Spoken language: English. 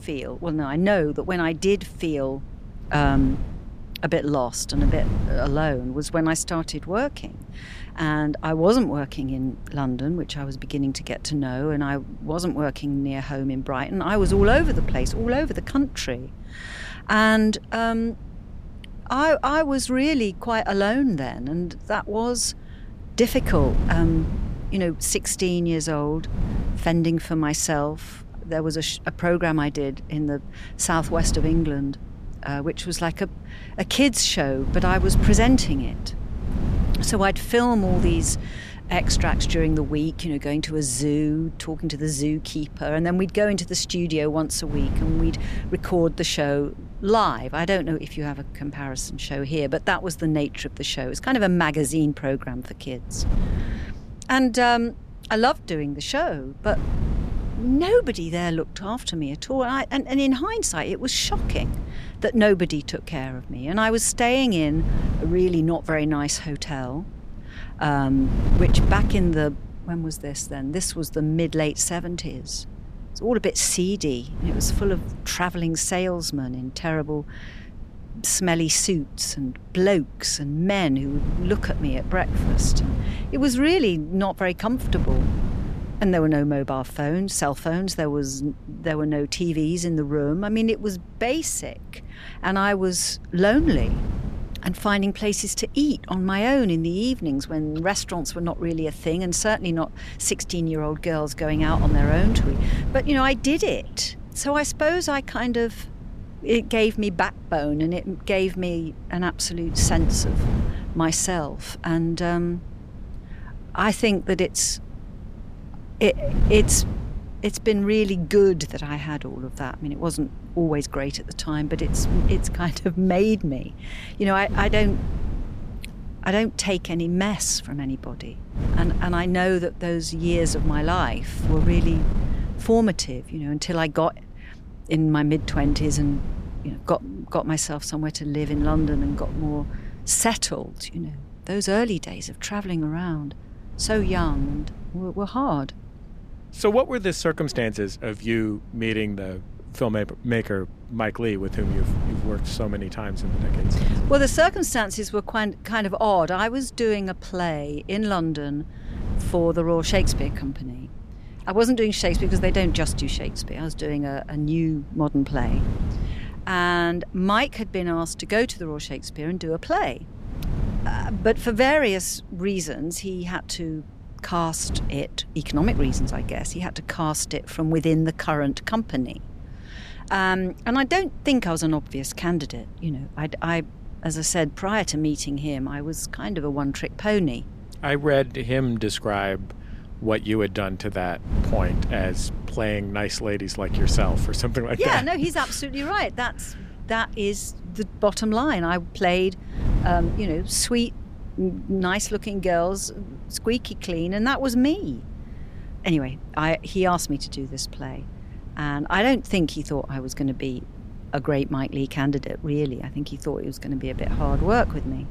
feel well no i know that when i did feel um, a bit lost and a bit alone was when i started working and i wasn't working in london which i was beginning to get to know and i wasn't working near home in brighton i was all over the place all over the country and um i i was really quite alone then and that was difficult um you know, 16 years old, fending for myself. There was a, sh- a program I did in the southwest of England, uh, which was like a, a kids' show, but I was presenting it. So I'd film all these extracts during the week, you know, going to a zoo, talking to the zookeeper. And then we'd go into the studio once a week and we'd record the show live. I don't know if you have a comparison show here, but that was the nature of the show. It's kind of a magazine program for kids. And um, I loved doing the show, but nobody there looked after me at all. And, I, and, and in hindsight, it was shocking that nobody took care of me. And I was staying in a really not very nice hotel, um, which back in the, when was this then? This was the mid late 70s. It was all a bit seedy and it was full of traveling salesmen in terrible smelly suits and blokes and men who would look at me at breakfast and it was really not very comfortable and there were no mobile phones cell phones there was there were no tvs in the room i mean it was basic and i was lonely and finding places to eat on my own in the evenings when restaurants were not really a thing and certainly not 16 year old girls going out on their own to eat but you know i did it so i suppose i kind of it gave me backbone and it gave me an absolute sense of myself and um i think that it's it it's it's been really good that i had all of that i mean it wasn't always great at the time but it's it's kind of made me you know i i don't i don't take any mess from anybody and and i know that those years of my life were really formative you know until i got in my mid 20s and you know, got got myself somewhere to live in London and got more settled. You know, those early days of traveling around, so young and were, were hard. So, what were the circumstances of you meeting the filmmaker Mike Lee, with whom you've you've worked so many times in the decades since? Well, the circumstances were quite kind of odd. I was doing a play in London for the Royal Shakespeare Company. I wasn't doing Shakespeare because they don't just do Shakespeare. I was doing a, a new modern play. And Mike had been asked to go to the Royal Shakespeare and do a play. Uh, but for various reasons, he had to cast it, economic reasons, I guess, he had to cast it from within the current company. Um, and I don't think I was an obvious candidate. You know, I, I, as I said, prior to meeting him, I was kind of a one trick pony. I read him describe what you had done to that. Point as playing nice ladies like yourself or something like yeah, that. Yeah, no, he's absolutely right. That's that is the bottom line. I played, um, you know, sweet, nice looking girls, squeaky clean, and that was me. Anyway, I he asked me to do this play, and I don't think he thought I was going to be a great Mike Lee candidate. Really, I think he thought it was going to be a bit hard work with me.